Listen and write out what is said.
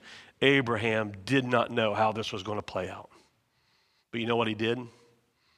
Abraham did not know how this was going to play out. But you know what he did?